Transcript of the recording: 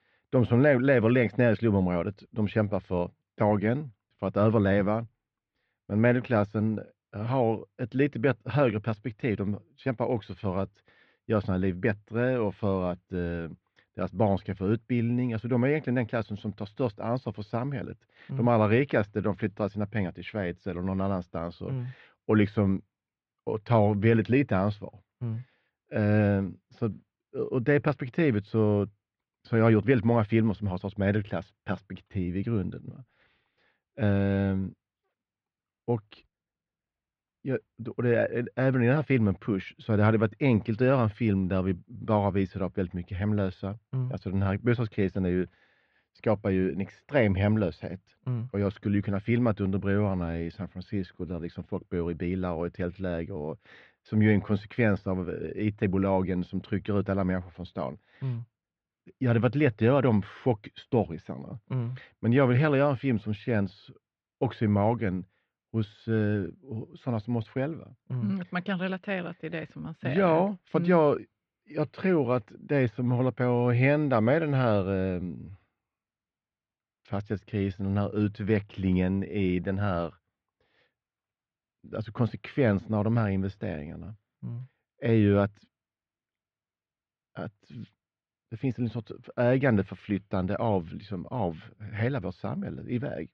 de som lever längst ner i slumområdet, de kämpar för dagen, för att överleva. Men medelklassen har ett lite högre perspektiv. De kämpar också för att göra sina liv bättre och för att deras barn ska få utbildning. Alltså de är egentligen den klassen som tar störst ansvar för samhället. Mm. De allra rikaste de flyttar sina pengar till Schweiz eller någon annanstans och, mm. och, liksom, och tar väldigt lite ansvar. Mm. Eh, så, och det perspektivet så, så jag har jag gjort väldigt många filmer som har ett medelklassperspektiv i grunden. Va? Eh, och, ja, och det, Även i den här filmen Push så det hade det varit enkelt att göra en film där vi bara visar upp väldigt mycket hemlösa. Mm. Alltså den här bostadskrisen är ju skapar ju en extrem hemlöshet. Mm. Och Jag skulle ju kunna filma under broarna i San Francisco där liksom folk bor i bilar och i helt läger och som ju är en konsekvens av IT-bolagen som trycker ut alla människor från stan. Mm. Ja, det hade varit lätt att göra de chockstoriesarna. Mm. Men jag vill hellre göra en film som känns också i magen hos, eh, hos sådana som oss själva. Mm. Mm. Att man kan relatera till det som man ser? Ja, för att mm. jag, jag tror att det som håller på att hända med den här eh, fastighetskrisen den här utvecklingen i den här... Alltså konsekvenserna av de här investeringarna mm. är ju att, att... Det finns en sorts ägandeförflyttande av, liksom, av hela vårt samhälle iväg.